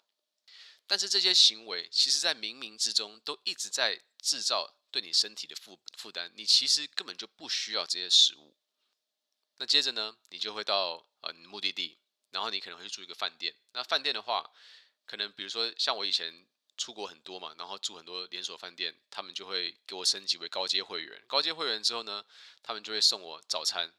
？但是这些行为其实在冥冥之中都一直在制造对你身体的负负担。你其实根本就不需要这些食物。那接着呢，你就会到呃、嗯、目的地，然后你可能会去住一个饭店。那饭店的话，可能比如说像我以前。出国很多嘛，然后住很多连锁饭店，他们就会给我升级为高阶会员。高阶会员之后呢，他们就会送我早餐